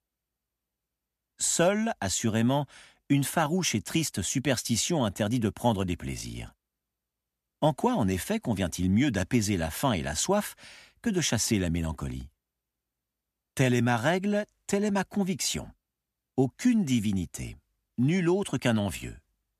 Seule, assurément, une farouche et triste superstition interdit de prendre des plaisirs. En quoi, en effet, convient il mieux d'apaiser la faim et la soif que de chasser la mélancolie? Telle est ma règle, telle est ma conviction. Aucune divinité, nul autre qu'un envieux,